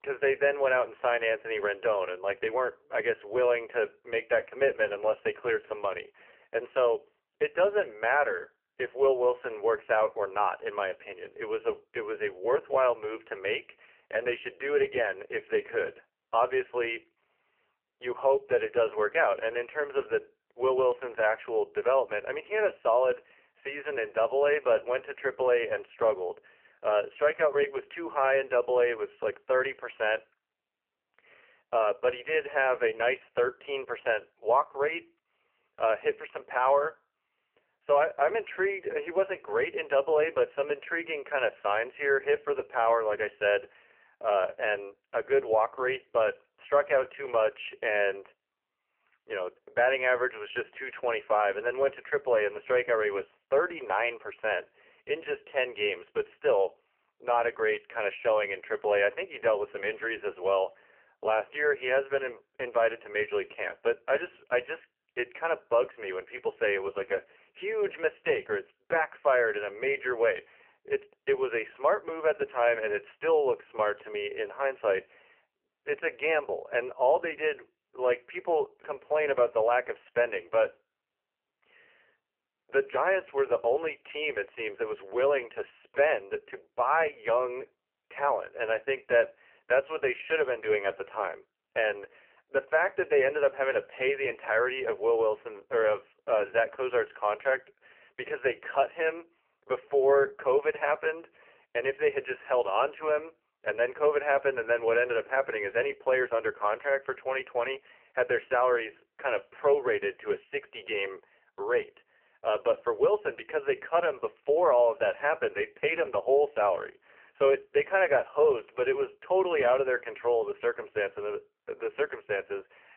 uh, they then went out and signed Anthony Rendon, and like they weren't, I guess, willing to make that commitment unless they cleared some money. And so, it doesn't matter if Will Wilson works out or not. In my opinion, it was a it was a worthwhile move to make, and they should do it again if they could. Obviously you hope that it does work out and in terms of the will wilson's actual development i mean he had a solid season in double a but went to AAA and struggled uh strikeout rate was too high in double a it was like 30% uh but he did have a nice 13% walk rate uh hit for some power so i i'm intrigued he wasn't great in double a but some intriguing kind of signs here hit for the power like i said uh, and a good walk rate, but struck out too much. And, you know, batting average was just 225, and then went to AAA, and the strikeout rate was 39% in just 10 games, but still not a great kind of showing in AAA. I think he dealt with some injuries as well last year. He has been in- invited to Major League Camp, but I just, I just it kind of bugs me when people say it was like a huge mistake or it's backfired in a major way. It, it was a smart move at the time, and it still looks smart to me in hindsight. It's a gamble. And all they did, like people complain about the lack of spending, but the Giants were the only team, it seems, that was willing to spend to buy young talent. And I think that that's what they should have been doing at the time. And the fact that they ended up having to pay the entirety of Will Wilson's or of uh, Zach Kozart's contract because they cut him. Before COVID happened, and if they had just held on to him, and then COVID happened, and then what ended up happening is any players under contract for 2020 had their salaries kind of prorated to a 60 game rate. Uh, but for Wilson, because they cut him before all of that happened, they paid him the whole salary. So it, they kind of got hosed, but it was totally out of their control. The circumstance and the, the circumstances,